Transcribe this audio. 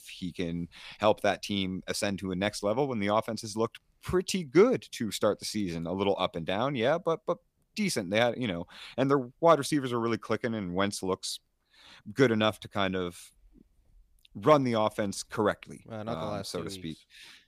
he can help that team ascend to a next level. When the offense has looked pretty good to start the season, a little up and down, yeah, but but decent. They had you know, and their wide receivers are really clicking, and Wentz looks good enough to kind of run the offense correctly, uh, not the last um, so series. to speak.